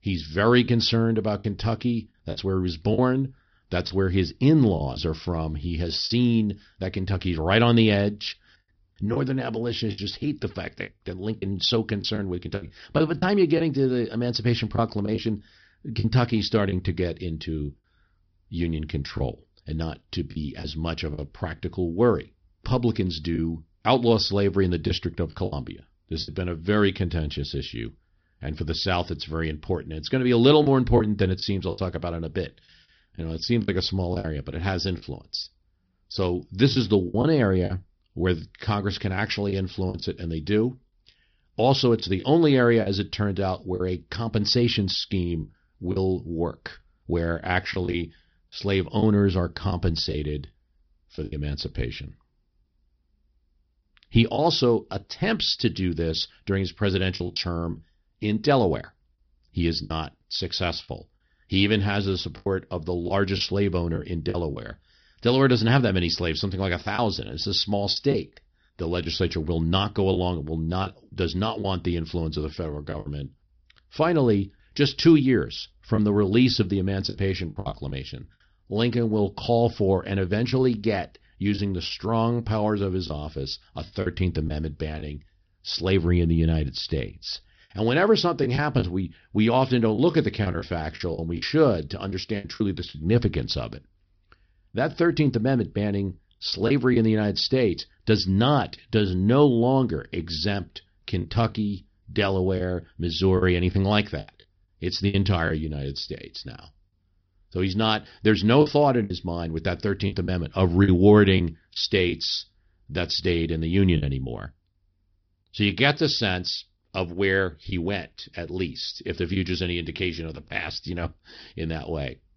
He's very concerned about Kentucky. That's where he was born. That's where his in laws are from. He has seen that Kentucky's right on the edge. Northern abolitionists just hate the fact that Lincoln's so concerned with Kentucky. By the time you're getting to the Emancipation Proclamation, Kentucky's starting to get into Union control and not to be as much of a practical worry. Publicans do outlaw slavery in the District of Columbia. This has been a very contentious issue, and for the South it's very important. It's going to be a little more important than it seems I'll talk about it in a bit. You know, it seems like a small area, but it has influence. So this is the one area where Congress can actually influence it, and they do. Also, it's the only area, as it turned out, where a compensation scheme will work, where actually slave owners are compensated for the emancipation. He also attempts to do this during his presidential term in Delaware. He is not successful. He even has the support of the largest slave owner in Delaware. Delaware doesn't have that many slaves, something like a thousand. It's a small state. The legislature will not go along. It will not, does not want the influence of the federal government. Finally, just two years from the release of the Emancipation Proclamation, Lincoln will call for and eventually get, using the strong powers of his office, a 13th Amendment banning slavery in the United States. And whenever something happens, we, we often don't look at the counterfactual and we should to understand truly the significance of it. That 13th amendment banning slavery in the United States does not, does no longer exempt Kentucky, Delaware, Missouri, anything like that. It's the entire United States now. So he's not, there's no thought in his mind with that 13th amendment of rewarding states that stayed in the union anymore. So you get the sense. Of where he went, at least, if the future is any indication of the past, you know, in that way.